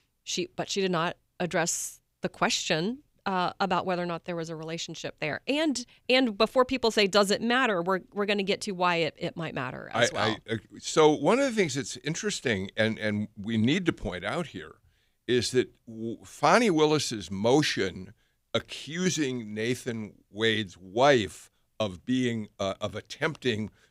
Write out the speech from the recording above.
She, but she did not address the question. Uh, about whether or not there was a relationship there, and and before people say, does it matter? We're we're going to get to why it, it might matter as I, well. I, so one of the things that's interesting, and and we need to point out here, is that Fannie Willis's motion accusing Nathan Wade's wife of being uh, of attempting